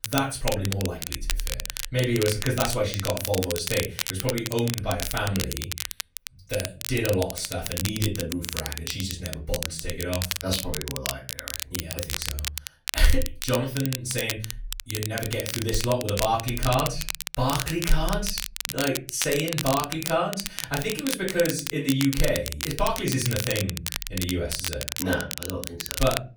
that's probably more likely to be fair maybe it was because that's why she's got a volvo estate it was probably owned by a family that did a lot of stuff and needed the roof rack and she's just never bothered to take it off that's probably more likely i reckon yeah i think so jonathan saying you never get through this lot with a Barclay card. Barclay card? Like, saying Barclay card? I think it was because in the UK, Barclays isn't a thing in the US, is it? No, I don't think so. But